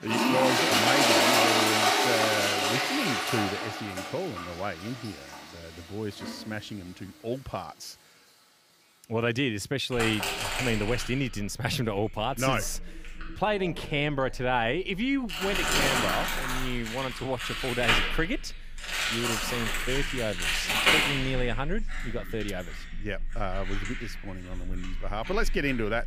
It was amazing. I was uh, listening to the SEN call on the way in here, and uh, the boys just smashing them to all parts. Well, they did. Especially, I mean, the West Indies didn't smash them to all parts. No. It played in Canberra today. If you went to Canberra and you wanted to watch a four days of cricket. You would have seen 30 overs. Expecting nearly 100, you got 30 overs. Yeah, uh, was a bit disappointing on the Wendy's behalf. But let's get into that.